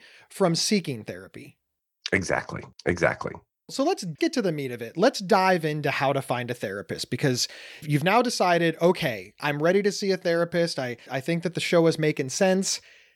from seeking therapy. Exactly, exactly. So let's get to the meat of it. Let's dive into how to find a therapist because you've now decided okay, I'm ready to see a therapist. I, I think that the show is making sense.